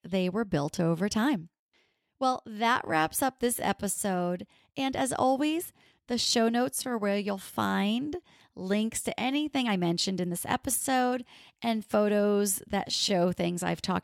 they were built over time. Well, that wraps up this episode. And as always, the show notes are where you'll find links to anything I mentioned in this episode and photos that show things I've